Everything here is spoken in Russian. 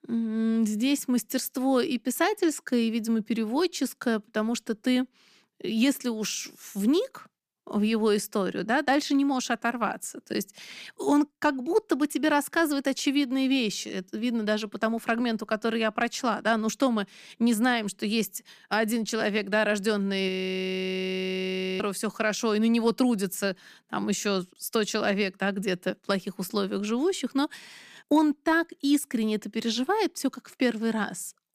здесь мастерство и писательское, и видимо переводческое, потому что ты, если уж вник в его историю, да, дальше не можешь оторваться. То есть он как будто бы тебе рассказывает очевидные вещи. Это видно даже по тому фрагменту, который я прочла. Да? Ну что мы не знаем, что есть один человек, да, рожденный которого все хорошо, и на него трудится там еще сто человек, да, где-то в плохих условиях живущих. Но он так искренне это переживает, все как в первый раз.